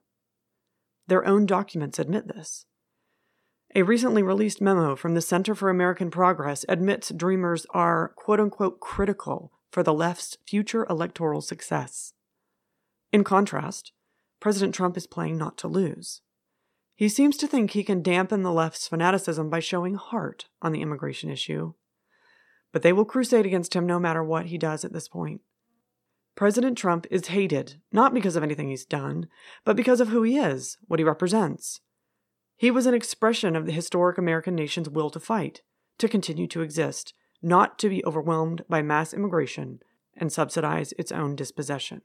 Their own documents admit this. A recently released memo from the Center for American Progress admits dreamers are, quote, unquote, critical. For the left's future electoral success. In contrast, President Trump is playing not to lose. He seems to think he can dampen the left's fanaticism by showing heart on the immigration issue. But they will crusade against him no matter what he does at this point. President Trump is hated, not because of anything he's done, but because of who he is, what he represents. He was an expression of the historic American nation's will to fight, to continue to exist. Not to be overwhelmed by mass immigration and subsidize its own dispossession.